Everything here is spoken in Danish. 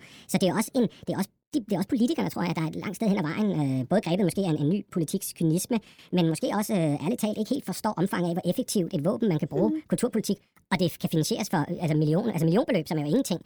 Så det er jo også en... Det er også det er også politikerne, tror jeg, der er et langt sted hen ad vejen. både grebet måske af en, en ny politikskynisme, men måske også, ærligt talt, ikke helt forstår omfanget af, hvor effektivt et våben, man kan bruge, mm. kulturpolitik, og det kan finansieres for altså million, altså millionbeløb, som er jo ingenting